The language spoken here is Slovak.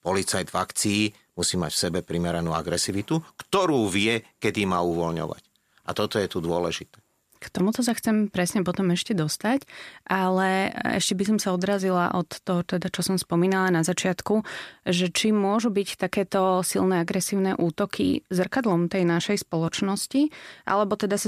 Policajt v akcii musí mať v sebe primeranú agresivitu, ktorú vie, kedy má uvoľňovať. A toto je tu dôležité. K tomu sa to chcem presne potom ešte dostať, ale ešte by som sa odrazila od toho, teda čo som spomínala na začiatku, že či môžu byť takéto silné agresívne útoky zrkadlom tej našej spoločnosti, alebo teda sa